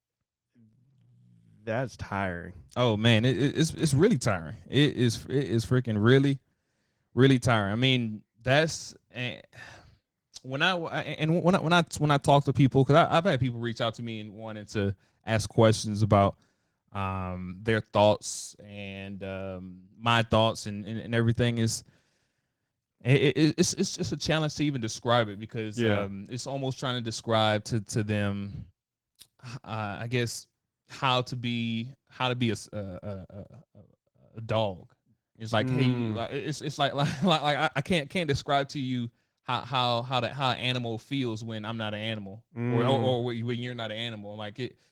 that's tiring. Oh man, it, it, it's it's really tiring. It is it is freaking really really tiring. I mean, that's uh, when I and when I, when I when I talk to people because I've had people reach out to me and wanted to ask questions about um their thoughts and um my thoughts and and, and everything is it, it, it's it's just a challenge to even describe it because yeah. um it's almost trying to describe to to them uh, i guess how to be how to be a a, a, a dog it's like mm. hey like, it's it's like, like like like i can't can't describe to you how how how, to, how animal feels when i'm not an animal mm. or, or, or when you're not an animal like it